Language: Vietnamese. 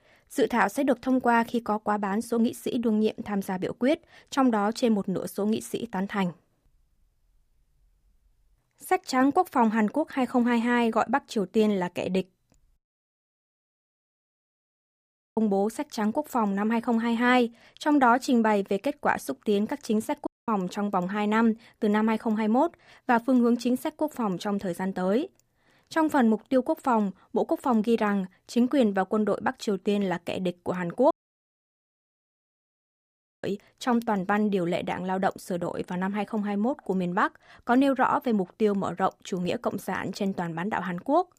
Dự thảo sẽ được thông qua khi có quá bán số nghị sĩ đương nhiệm tham gia biểu quyết, trong đó trên một nửa số nghị sĩ tán thành. Sách trắng Quốc phòng Hàn Quốc 2022 gọi Bắc Triều Tiên là kẻ địch. công bố sách trắng quốc phòng năm 2022, trong đó trình bày về kết quả xúc tiến các chính sách quốc phòng trong vòng 2 năm từ năm 2021 và phương hướng chính sách quốc phòng trong thời gian tới. Trong phần mục tiêu quốc phòng, Bộ Quốc phòng ghi rằng chính quyền và quân đội Bắc Triều Tiên là kẻ địch của Hàn Quốc. bởi trong toàn văn điều lệ đảng lao động sửa đổi vào năm 2021 của miền Bắc có nêu rõ về mục tiêu mở rộng chủ nghĩa cộng sản trên toàn bán đảo Hàn Quốc.